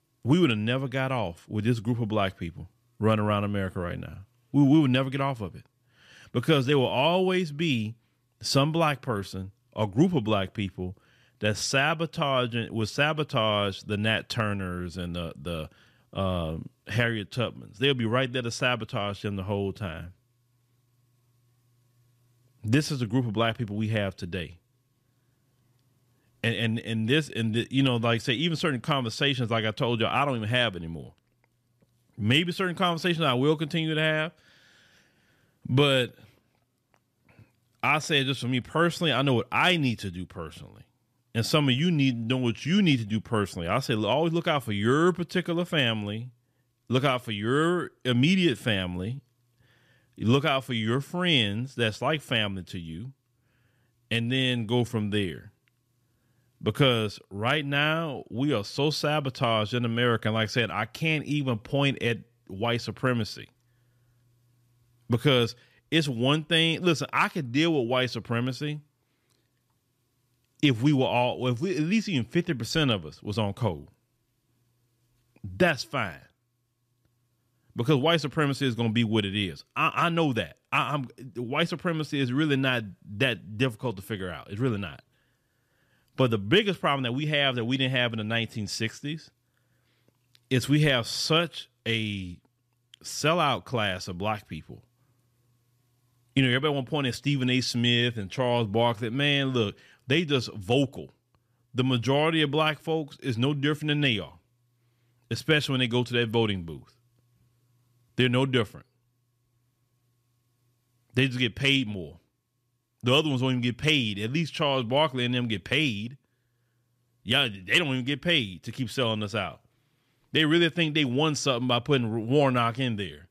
we would have never got off with this group of black people running around America right now. We, we would never get off of it because there will always be some black person a group of black people that sabotage would sabotage the Nat Turners and the the um, Harriet Tubmans. They'll be right there to sabotage them the whole time. This is a group of black people we have today. And and and this and the, you know like say even certain conversations like I told you I don't even have anymore. Maybe certain conversations I will continue to have. But I say just for me personally, I know what I need to do personally. And some of you need to know what you need to do personally. I say always look out for your particular family. Look out for your immediate family. You look out for your friends that's like family to you and then go from there because right now we are so sabotaged in america like i said i can't even point at white supremacy because it's one thing listen i could deal with white supremacy if we were all if we at least even 50% of us was on code that's fine because white supremacy is going to be what it is I, I know that I, I'm white supremacy is really not that difficult to figure out it's really not but the biggest problem that we have that we didn't have in the 1960s is we have such a sellout class of black people you know everybody at one point at Stephen A Smith and Charles bark that man look they just vocal the majority of black folks is no different than they are especially when they go to that voting booth they're no different. They just get paid more. The other ones don't even get paid. At least Charles Barkley and them get paid. Yeah, they don't even get paid to keep selling us out. They really think they won something by putting Warnock in there.